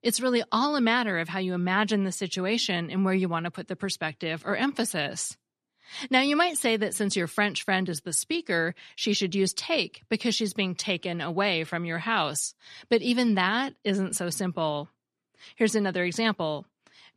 it's really all a matter of how you imagine the situation and where you want to put the perspective or emphasis now, you might say that since your French friend is the speaker, she should use take because she's being taken away from your house. But even that isn't so simple. Here's another example